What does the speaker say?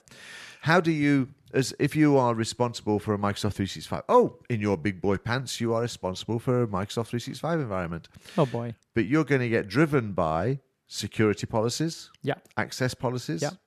How do you. As if you are responsible for a Microsoft 365. Oh, in your big boy pants, you are responsible for a Microsoft 365 environment. Oh boy! But you're going to get driven by security policies, yeah. Access policies, yeah.